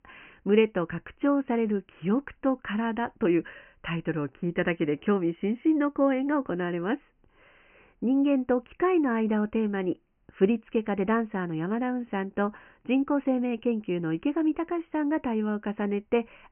群れと拡張される記憶と体というタイトルを聞いただけで興味津々の公演が行われます人間と機械の間をテーマに振付家でダンサーの山田雲さんと人工生命研究の池上隆さんが対話を重ねて